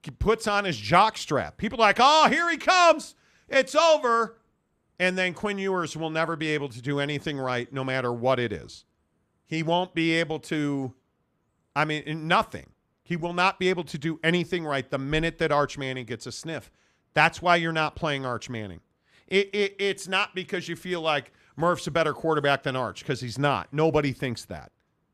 puts on his jock strap, people are like, oh, here he comes. It's over. And then Quinn Ewers will never be able to do anything right, no matter what it is. He won't be able to I mean, nothing. He will not be able to do anything right the minute that Arch Manning gets a sniff. That's why you're not playing Arch Manning. It, it, it's not because you feel like Murph's a better quarterback than Arch, because he's not. Nobody thinks that.